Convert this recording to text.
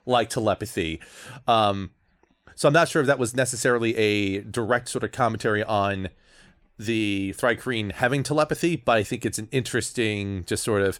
like telepathy. Um, so I'm not sure if that was necessarily a direct sort of commentary on the thrycreen having telepathy, but I think it's an interesting, just sort of